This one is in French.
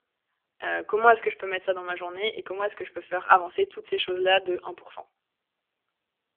comment est-ce que je peux mettre ça dans ma journée et comment est-ce que je peux faire avancer toutes ces choses-là de 1%.